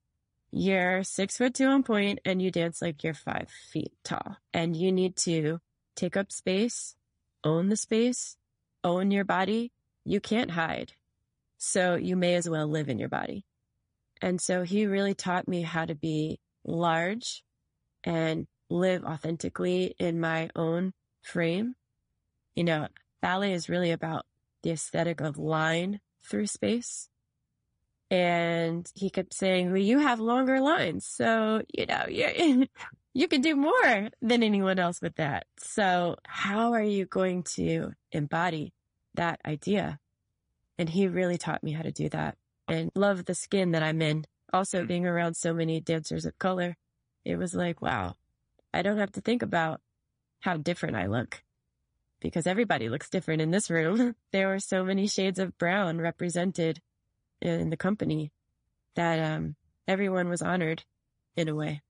You're six foot two on point and you dance like you're five feet tall and you need to take up space, own the space, own your body. You can't hide. So you may as well live in your body. And so he really taught me how to be. Large and live authentically in my own frame. You know, ballet is really about the aesthetic of line through space. And he kept saying, Well, you have longer lines. So, you know, you're in, you can do more than anyone else with that. So, how are you going to embody that idea? And he really taught me how to do that and love the skin that I'm in. Also, being around so many dancers of color, it was like, wow, I don't have to think about how different I look because everybody looks different in this room. there were so many shades of brown represented in the company that um, everyone was honored in a way.